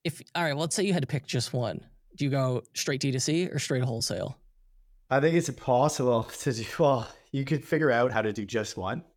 if all right, well, let's say you had to pick just one. Do you go straight D2C or straight wholesale? I think it's impossible to do. Well, you could figure out how to do just one.